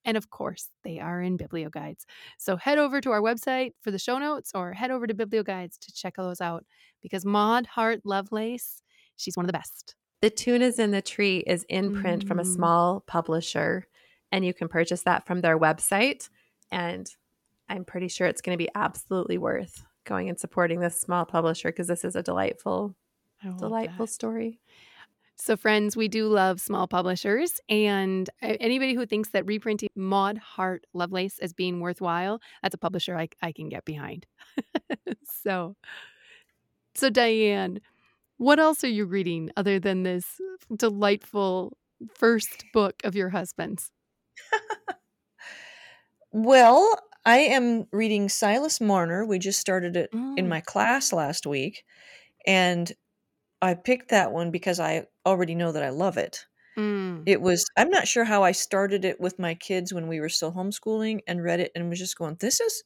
And of course, they are in BiblioGuides. So head over to our website for the show notes or head over to BiblioGuides to check those out because Maud Hart Lovelace, she's one of the best. The Tune is in the Tree is in print mm. from a small publisher, and you can purchase that from their website. And I'm pretty sure it's going to be absolutely worth going and supporting this small publisher because this is a delightful, I love delightful that. story. So, friends, we do love small publishers. And anybody who thinks that reprinting Maud Hart Lovelace as being worthwhile, that's a publisher I, I can get behind. so, so, Diane, what else are you reading other than this delightful first book of your husband's? well, I am reading Silas Marner. We just started it mm. in my class last week. And I picked that one because I already know that I love it. Mm. It was, I'm not sure how I started it with my kids when we were still homeschooling and read it and was just going, This is